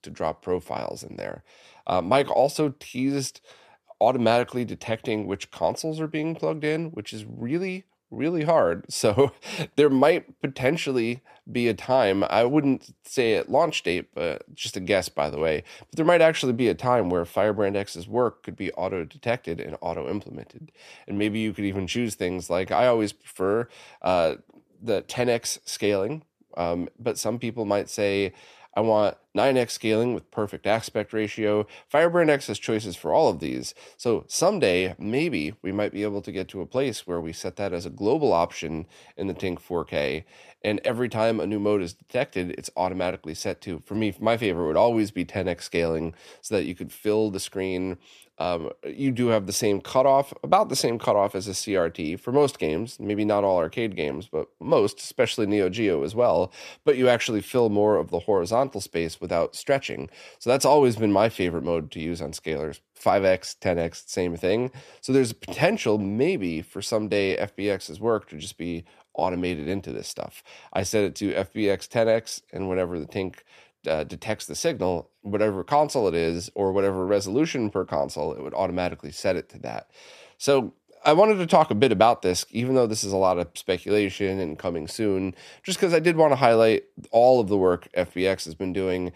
to drop profiles in there. Uh, Mike also teased automatically detecting which consoles are being plugged in, which is really Really hard. So there might potentially be a time, I wouldn't say at launch date, but just a guess, by the way, but there might actually be a time where Firebrand X's work could be auto detected and auto implemented. And maybe you could even choose things like I always prefer uh, the 10X scaling. Um, but some people might say i want 9x scaling with perfect aspect ratio firebrand x has choices for all of these so someday maybe we might be able to get to a place where we set that as a global option in the tink 4k and every time a new mode is detected it's automatically set to for me my favorite would always be 10x scaling so that you could fill the screen um, you do have the same cutoff, about the same cutoff as a CRT for most games, maybe not all arcade games, but most, especially Neo Geo as well. But you actually fill more of the horizontal space without stretching. So that's always been my favorite mode to use on scalers. 5X, 10X, same thing. So there's a potential maybe for someday FBX's work to just be automated into this stuff. I set it to FBX, 10X, and whatever the tink... Uh, detects the signal, whatever console it is, or whatever resolution per console, it would automatically set it to that. So, I wanted to talk a bit about this, even though this is a lot of speculation and coming soon, just because I did want to highlight all of the work FBX has been doing